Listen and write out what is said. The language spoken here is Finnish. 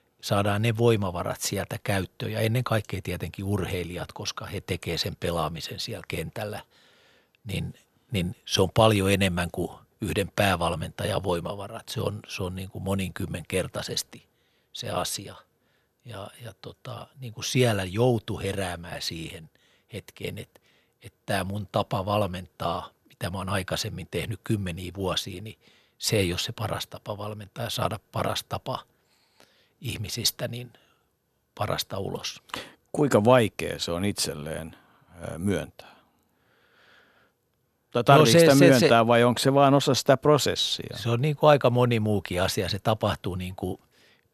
saadaan ne voimavarat sieltä käyttöön. Ja ennen kaikkea tietenkin urheilijat, koska he tekevät sen pelaamisen siellä kentällä, niin, niin se on paljon enemmän kuin yhden päävalmentajan voimavarat. Se on, se on niin kuin moninkymmenkertaisesti se asia. Ja, ja tota, niin kuin siellä joutu heräämään siihen. Hetken, että tämä mun tapa valmentaa, mitä mä oon aikaisemmin tehnyt kymmeniä vuosia, niin se ei ole se paras tapa valmentaa ja saada paras tapa ihmisistä niin parasta ulos. Kuinka vaikeaa se on itselleen myöntää? No tai sitä se, myöntää se, vai onko se vain osa sitä prosessia? Se on niin kuin aika moni muukin asia, se tapahtuu niin kuin.